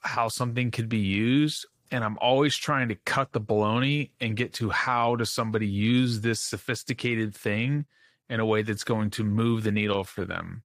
how something could be used. And I'm always trying to cut the baloney and get to how does somebody use this sophisticated thing in a way that's going to move the needle for them.